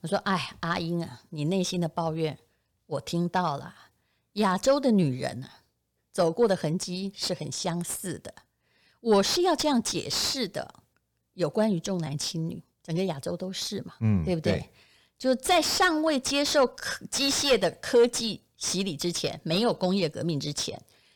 说，哎，阿英啊，你内心的抱怨我听到了。亚洲的女人啊，走过的痕迹是很相似的。我是要这样解释的，有关于重男轻女，整个亚洲都是嘛，嗯，对不对？就在尚未接受科机械的科技洗礼之前，没有工业革命之前。